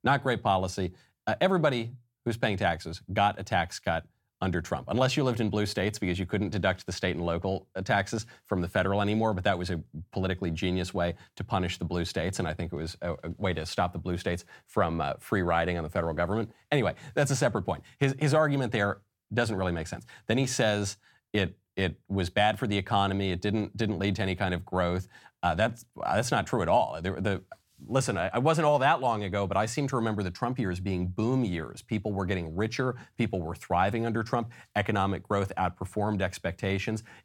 not great policy. Uh, everybody. Who's paying taxes got a tax cut under Trump? Unless you lived in blue states, because you couldn't deduct the state and local taxes from the federal anymore. But that was a politically genius way to punish the blue states, and I think it was a, a way to stop the blue states from uh, free riding on the federal government. Anyway, that's a separate point. His, his argument there doesn't really make sense. Then he says it it was bad for the economy. It didn't didn't lead to any kind of growth. Uh, that's that's not true at all. There, the- Listen, I wasn't all that long ago, but I seem to remember the Trump years being boom years. People were getting richer. People were thriving under Trump. Economic growth outperformed expectations.